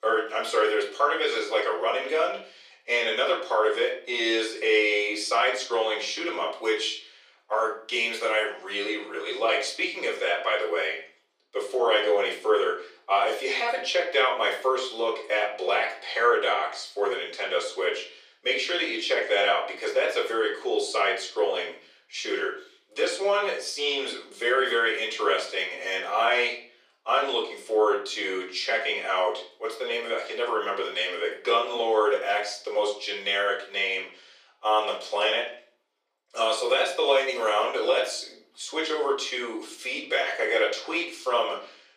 or I'm sorry, there's part of it is like a run and gun, and another part of it is a side scrolling shoot 'em up, which. Are games that i really really like speaking of that by the way before i go any further uh, if you haven't checked out my first look at black paradox for the nintendo switch make sure that you check that out because that's a very cool side-scrolling shooter this one seems very very interesting and i i'm looking forward to checking out what's the name of it i can never remember the name of it gun lord x the most generic name on the planet uh, so that's the lightning round. Let's switch over to feedback. I got a tweet from